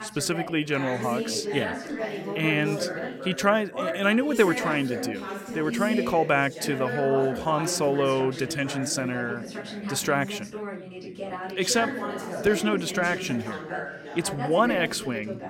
specifically General Hux. Yeah. And he tries, and I knew what they were trying to do. They were trying to call back to the whole Han Solo detention center. Distraction. Except there's no distraction here. It's one X Wing